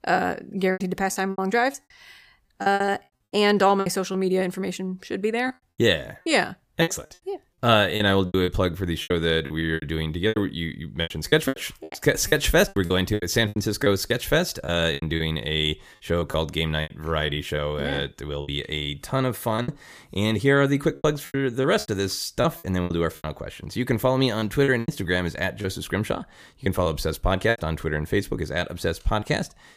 uh guaranteed to pass time on long drives uh and all my social media information should be there yeah yeah excellent yeah uh, and i will do a plug for the show that we are doing together you, you mentioned sketchfest yeah. ske- sketchfest we're going to san francisco sketchfest in uh, doing a show called game night variety show yeah. uh, it will be a ton of fun and here are the quick plugs for the rest of this stuff, and then we'll do our final questions. You can follow me on Twitter and Instagram is at Joseph Scrimshaw. You can follow Obsessed Podcast on Twitter and Facebook is at Obsessed Podcast.